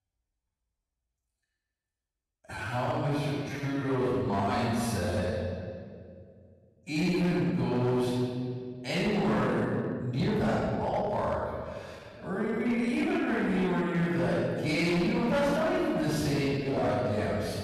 how Mr. Trudeau's mindset even goes anywhere. Near that ballpark, or I mean, even when anywhere near that game, you know that's not even the same goddamn